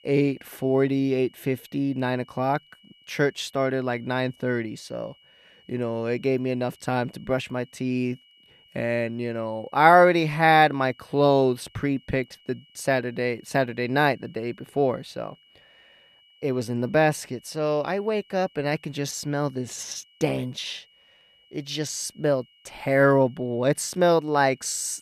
o'clock. Church started like 9.30. So, you know, it gave me enough time to brush my teeth. And, you know, I already had my clothes pre-picked the Saturday Saturday night, the day before. So it was in the basket. So I wake up and I can just smell this stench. It just smelled terrible. It smelled like